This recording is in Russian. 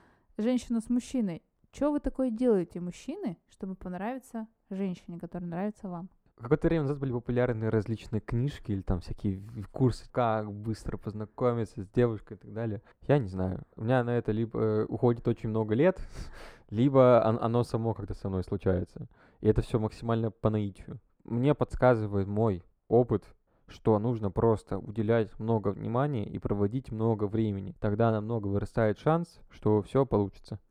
женщина с мужчиной. Что вы такое делаете, мужчины, чтобы понравиться женщине, которая нравится вам? Какое-то время назад были популярны различные книжки или там всякие в- в курсы, как быстро познакомиться с девушкой и так далее. Я не знаю. У меня на это либо уходит очень много лет, либо оно само как-то со мной случается. И это все максимально по наитию. Мне подсказывает мой опыт, что нужно просто уделять много внимания и проводить много времени. Тогда намного вырастает шанс, что все получится.